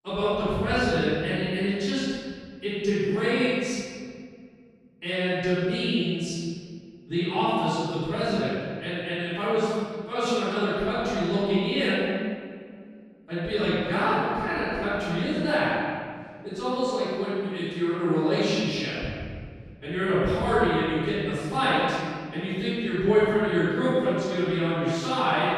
about the president, and and it just it degrades. And demeans the office of the president. And, and if I was if I was from another country looking in, I'd be like, God, what kind of country is that? It's almost like when if you're in a relationship and you're at a party and you get in a fight, and you think your boyfriend or your girlfriend's gonna be on your side,